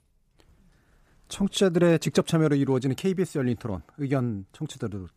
청취자들의 직접 참여로 이루어지는 KBS 열린토론 의견